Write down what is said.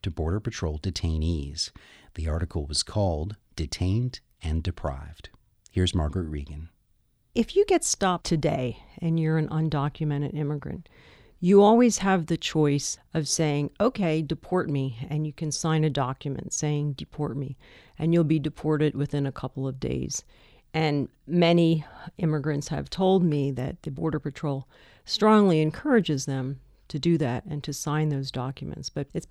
to Border Patrol detainees. The article was called Detained and Deprived. Here's Margaret Regan. If you get stopped today and you're an undocumented immigrant, you always have the choice of saying, okay, deport me, and you can sign a document saying, deport me, and you'll be deported within a couple of days. And many immigrants have told me that the Border Patrol strongly encourages them to do that and to sign those documents. But it's